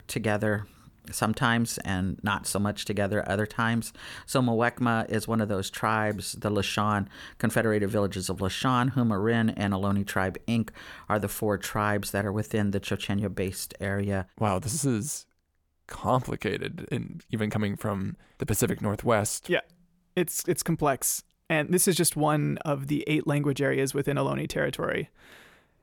together sometimes and not so much together other times. So, Mwekma is one of those tribes, the Lashon, Confederated Villages of Lashon, Humarin, and Aloni Tribe Inc. are the four tribes that are within the Chochenyo based area. Wow, this is complicated and even coming from the Pacific Northwest. Yeah. It's it's complex. And this is just one of the eight language areas within Ohlone territory.